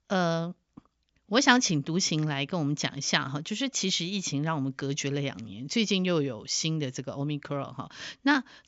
呃。我想请独行来跟我们讲一下哈，就是其实疫情让我们隔绝了两年，最近又有新的这个 Omicron 哈。那